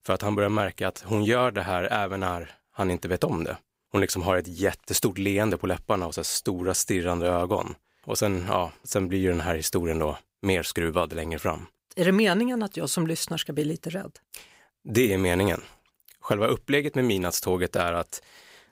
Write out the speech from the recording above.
För att Han börjar märka att hon gör det här även när han inte vet om det. Hon liksom har ett jättestort leende på läpparna och så här stora stirrande ögon. Och sen, ja, sen blir ju den här historien då mer skruvad längre fram. Är det meningen att jag som lyssnar ska bli lite rädd? Det är meningen. Själva upplägget med midnattståget är att